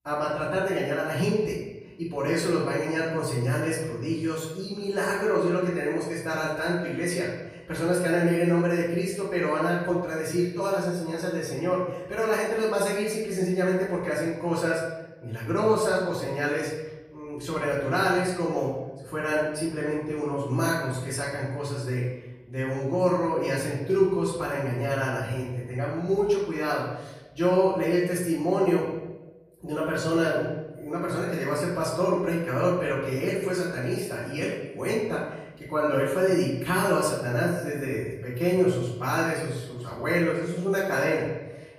va a tratar de engañar a la gente. Y por eso los va a engañar con señales prodigios y milagros. Y es lo que tenemos que estar al tanto, iglesia. Personas que van a venir en nombre de Cristo, pero van a contradecir todas las enseñanzas del Señor. Pero la gente los va a seguir simple y sencillamente porque hacen cosas milagrosas o señales mm, sobrenaturales, como si fueran simplemente unos magos que sacan cosas de, de un gorro y hacen trucos para engañar a la gente. Tengan mucho cuidado. Yo leí el testimonio de una persona. Un, una persona que llegó a ser pastor, un predicador, pero que él fue satanista. Y él cuenta que cuando él fue dedicado a Satanás desde pequeño, sus padres, sus, sus abuelos, eso es una cadena.